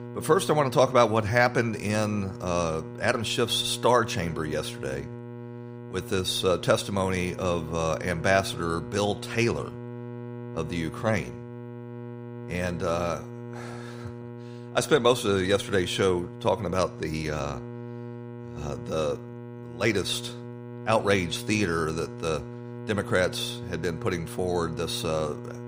But first, I want to talk about what happened in uh, Adam Schiff's Star Chamber yesterday with this uh, testimony of uh, Ambassador Bill Taylor of the Ukraine. And uh, I spent most of yesterday's show talking about the uh, uh, the latest outrage theater that the Democrats had been putting forward. This uh,